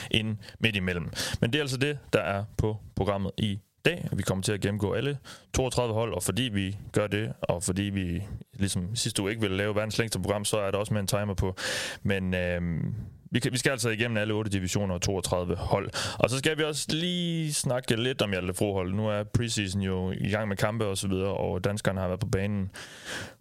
ind midt imellem. Men det er altså det, der er på programmet i dag. Vi kommer til at gennemgå alle 32 hold, og fordi vi gør det, og fordi vi ligesom sidste uge ikke ville lave verdens længste program, så er der også med en timer på. Men øh, vi skal altså igennem alle 8 divisioner og 32 hold. Og så skal vi også lige snakke lidt om Hjalte forhold. Nu er preseason jo i gang med kampe og så videre, og danskerne har været på banen